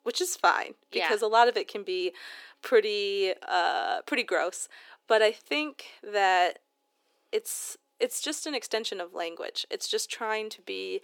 which is fine because yeah. a lot of it can be pretty uh, pretty gross, but I think that it's it's just an extension of language. It's just trying to be